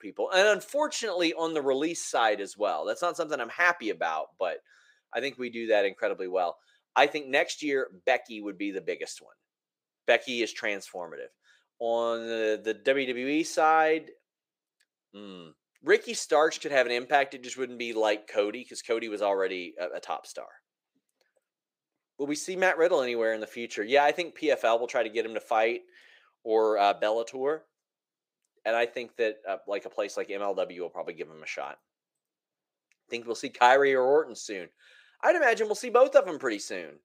people. And unfortunately, on the release side as well, that's not something I'm happy about, but I think we do that incredibly well. I think next year, Becky would be the biggest one. Becky is transformative. On the, the WWE side, Mm. Ricky Starch could have an impact. It just wouldn't be like Cody because Cody was already a, a top star. Will we see Matt Riddle anywhere in the future? Yeah, I think PFL will try to get him to fight or uh, Bellator. And I think that uh, like a place like MLW will probably give him a shot. I think we'll see Kyrie or Orton soon. I'd imagine we'll see both of them pretty soon.